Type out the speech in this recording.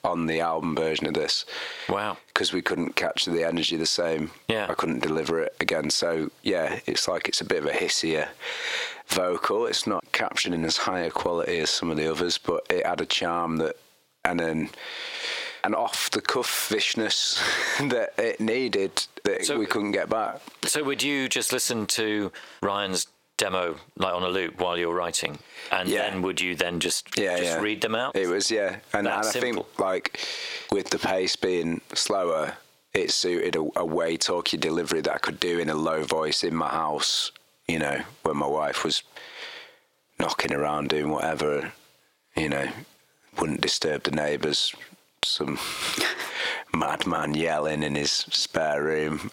on the album version of this. Wow. Because we couldn't capture the energy the same. Yeah. I couldn't deliver it again. So, yeah, it's like it's a bit of a hissier vocal. It's not captioning as high a quality as some of the others, but it had a charm that and then an off the cuff fishness that it needed that so, we couldn't get back. So, would you just listen to Ryan's demo, like on a loop while you're writing? And yeah. then would you then just, yeah, just yeah. read them out? It was, yeah. And, and I think, like, with the pace being slower, it suited a, a way talky delivery that I could do in a low voice in my house, you know, when my wife was knocking around doing whatever, you know, wouldn't disturb the neighbours. Some madman yelling in his spare room